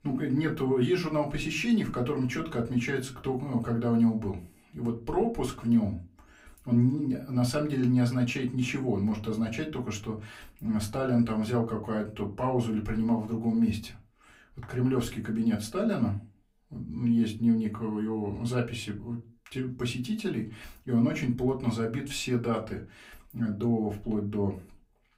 Есть журнал посещений, в котором четко отмечается, кто, когда у него был. И вот пропуск в нем он на самом деле не означает ничего, он может означать только, что Сталин там взял какую-то паузу или принимал в другом месте. Вот Кремлевский кабинет Сталина, есть дневник его записи посетителей, и он очень плотно забит все даты до, вплоть до...